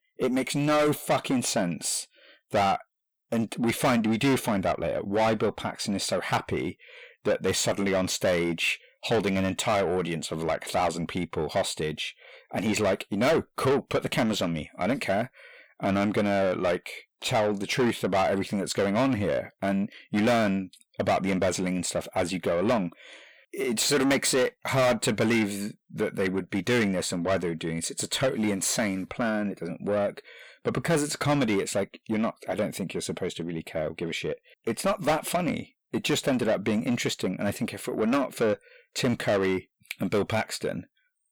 it makes no fucking sense. That, and we find we do find out later why Bill Paxson is so happy that they're suddenly on stage holding an entire audience of like a thousand people hostage. And he's like, You know, cool, put the cameras on me. I don't care. And I'm going to like tell the truth about everything that's going on here. And you learn about the embezzling and stuff as you go along. It sort of makes it hard to believe that they would be doing this and why they're doing this. It's a totally insane plan, it doesn't work but because it's a comedy it's like you're not i don't think you're supposed to really care or give a shit it's not that funny it just ended up being interesting and i think if it were not for tim curry and bill paxton